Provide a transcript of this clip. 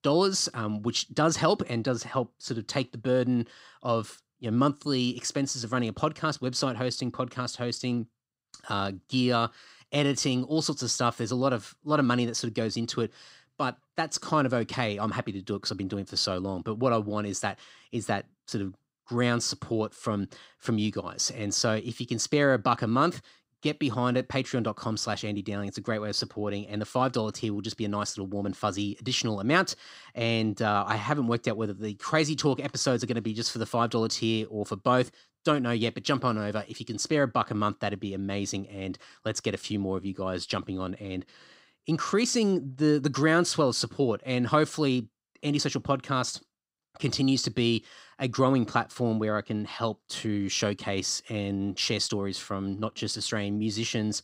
dollars, um, which does help and does help sort of take the burden of you know, monthly expenses of running a podcast, website hosting, podcast hosting, uh, gear, editing, all sorts of stuff. There's a lot of lot of money that sort of goes into it but that's kind of okay i'm happy to do it because i've been doing it for so long but what i want is that is that sort of ground support from from you guys and so if you can spare a buck a month get behind it patreon.com slash andy it's a great way of supporting and the five dollar tier will just be a nice little warm and fuzzy additional amount and uh, i haven't worked out whether the crazy talk episodes are going to be just for the five dollar tier or for both don't know yet but jump on over if you can spare a buck a month that'd be amazing and let's get a few more of you guys jumping on and Increasing the, the groundswell of support and hopefully anti-social podcast continues to be a growing platform where I can help to showcase and share stories from not just Australian musicians,